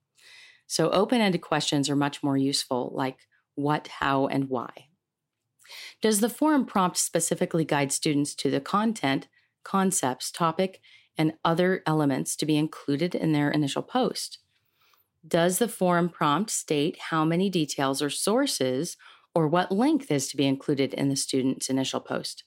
So, open ended questions are much more useful, like what, how, and why. Does the forum prompt specifically guide students to the content, concepts, topic, and other elements to be included in their initial post? Does the forum prompt state how many details or sources or what length is to be included in the student's initial post?